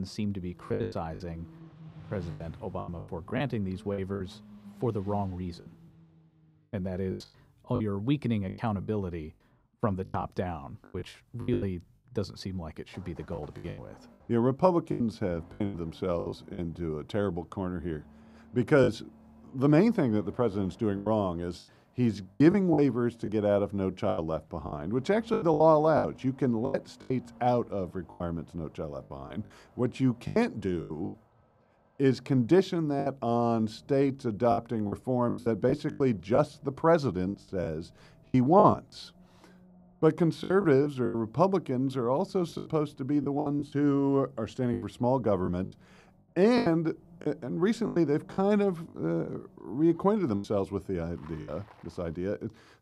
seem to be criticizing President Obama for granting these waivers for the wrong reason. And that is, oh, you're weakening accountability from the top down, which really doesn't seem like it should be the goal to begin with. Yeah, Republicans have painted themselves into a terrible corner here because the main thing that the president's doing wrong is he's giving waivers to get out of No Child Left Behind, which actually the law allows. You can let states out of requirements No Child Left Behind. What you can't do is condition that on states adopting reforms that basically just the president says he wants. But conservatives or Republicans are also supposed to be the ones who are standing for small government. And and recently they've kind of uh, reacquainted themselves with the idea, this idea.